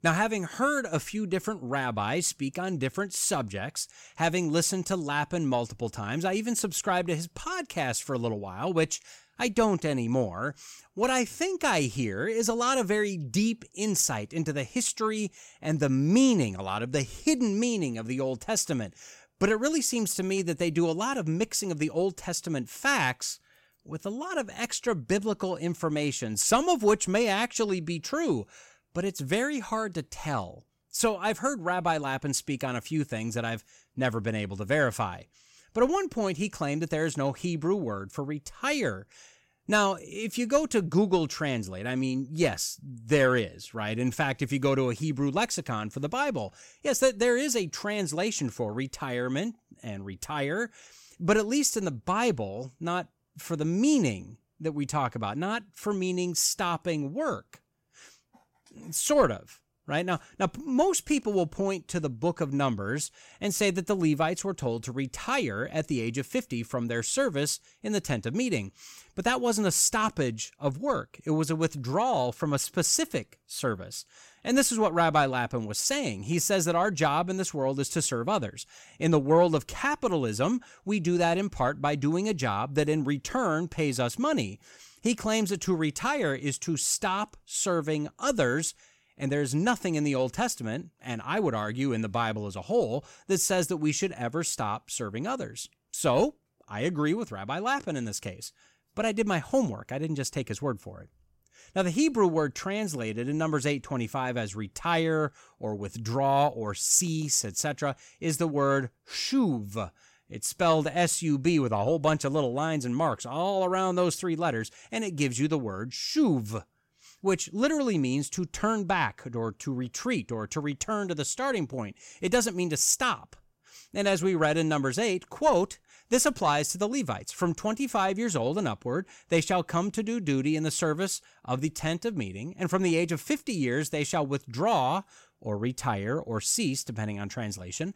now having heard a few different rabbis speak on different subjects having listened to lappin multiple times i even subscribed to his podcast for a little while which i don't anymore what i think i hear is a lot of very deep insight into the history and the meaning a lot of the hidden meaning of the old testament but it really seems to me that they do a lot of mixing of the old testament facts with a lot of extra biblical information some of which may actually be true. But it's very hard to tell. So I've heard Rabbi Lappin speak on a few things that I've never been able to verify. But at one point he claimed that there is no Hebrew word for retire. Now, if you go to Google Translate, I mean, yes, there is, right? In fact, if you go to a Hebrew lexicon for the Bible, yes, that there is a translation for retirement and retire, but at least in the Bible, not for the meaning that we talk about, not for meaning stopping work sort of right now now p- most people will point to the book of numbers and say that the levites were told to retire at the age of 50 from their service in the tent of meeting but that wasn't a stoppage of work it was a withdrawal from a specific service and this is what rabbi lapin was saying he says that our job in this world is to serve others in the world of capitalism we do that in part by doing a job that in return pays us money he claims that to retire is to stop serving others, and there's nothing in the Old Testament, and I would argue in the Bible as a whole, that says that we should ever stop serving others. So, I agree with Rabbi Lapin in this case, but I did my homework. I didn't just take his word for it. Now, the Hebrew word translated in Numbers 8:25 as retire or withdraw or cease, etc., is the word shuv. It's spelled S U B with a whole bunch of little lines and marks all around those three letters, and it gives you the word Shuv, which literally means to turn back or to retreat or to return to the starting point. It doesn't mean to stop. And as we read in Numbers 8, quote, this applies to the Levites. From 25 years old and upward, they shall come to do duty in the service of the tent of meeting, and from the age of 50 years, they shall withdraw or retire or cease depending on translation